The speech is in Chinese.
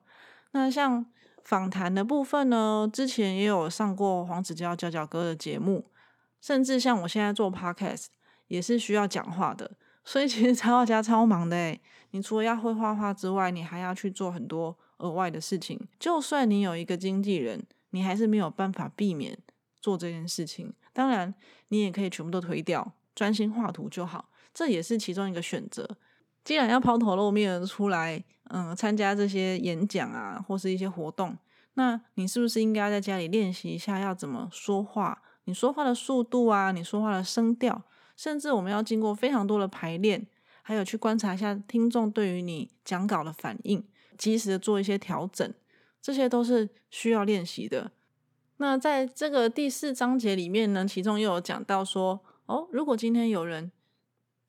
。那像访谈的部分呢，之前也有上过黄子佼教教哥的节目，甚至像我现在做 podcast 也是需要讲话的。所以其实超画家超忙的，你除了要会画画之外，你还要去做很多额外的事情。就算你有一个经纪人，你还是没有办法避免做这件事情。当然，你也可以全部都推掉，专心画图就好，这也是其中一个选择。既然要抛头露面的出来，嗯，参加这些演讲啊，或是一些活动，那你是不是应该在家里练习一下要怎么说话？你说话的速度啊，你说话的声调，甚至我们要经过非常多的排练，还有去观察一下听众对于你讲稿的反应，及时的做一些调整，这些都是需要练习的。那在这个第四章节里面呢，其中又有讲到说，哦，如果今天有人。